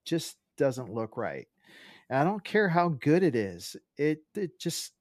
just doesn't look right and i don't care how good it is it, it just